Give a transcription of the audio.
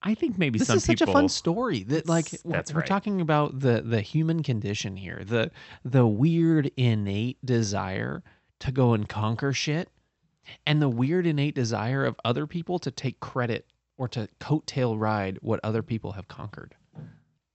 I think maybe this some is such people, a fun story that, like, that's, we're, right. we're talking about the the human condition here the the weird innate desire to go and conquer shit, and the weird innate desire of other people to take credit or to coattail ride what other people have conquered,